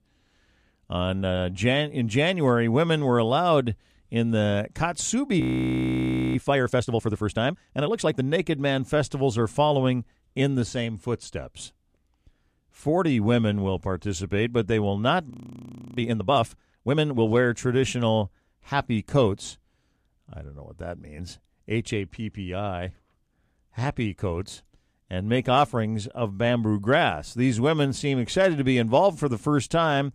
on uh, Jan- in January women were allowed in the Katsubi fire festival for the first time and it looks like the naked man festivals are following in the same footsteps 40 women will participate but they will not be in the buff women will wear traditional happy coats i don't know what that means h a p p i happy coats and make offerings of bamboo grass these women seem excited to be involved for the first time